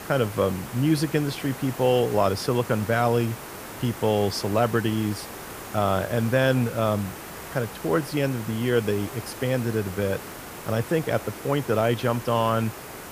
kind of um, music industry people, a lot of Silicon Valley people, celebrities. Uh, and then um, kind of towards the end of the year, they expanded it a bit. And I think at the point that I jumped on,